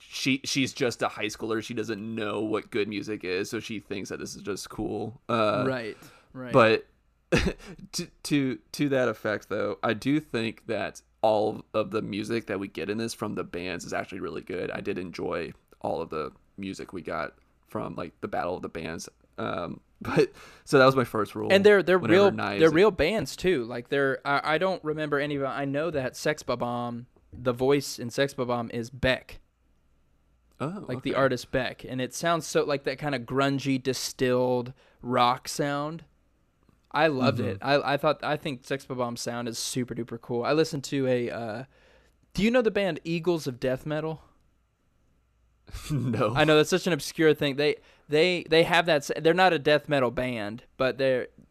she she's just a high schooler she doesn't know what good music is so she thinks that this is just cool uh right right but to, to to that effect though I do think that all of the music that we get in this from the bands is actually really good I did enjoy all of the music we got from like the battle of the bands um, but so that was my first rule. And they're they're real nice. they're real bands too. Like they're I, I don't remember any of. Them. I know that Sex Bobomb. The voice in Sex Bomb is Beck. Oh. Like okay. the artist Beck, and it sounds so like that kind of grungy distilled rock sound. I loved mm-hmm. it. I I thought I think Sex bomb sound is super duper cool. I listened to a. Uh, do you know the band Eagles of Death Metal? no. I know that's such an obscure thing. They. They they have that they're not a death metal band but